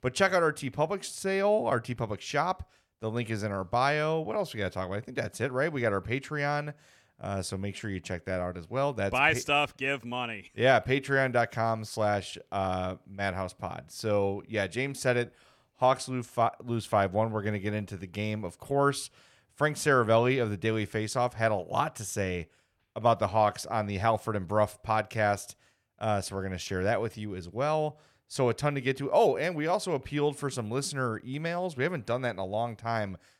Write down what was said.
But check out our T Public sale, our T Public shop. The link is in our bio. What else we got to talk about? I think that's it, right? We got our Patreon. Uh, so make sure you check that out as well. That's buy pa- stuff, give money. Yeah, patreon.com/uh madhousepod. So, yeah, James said it. Hawks lose lose 5-1. We're going to get into the game, of course. Frank Saravelli of the Daily Faceoff had a lot to say about the Hawks on the Halford and Bruff podcast. Uh, so we're going to share that with you as well so a ton to get to oh and we also appealed for some listener emails we haven't done that in a long time